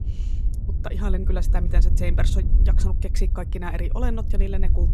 mutta ihailen kyllä sitä, miten se Chambers on jaksanut keksiä kaikki nämä eri olennot ja niille ne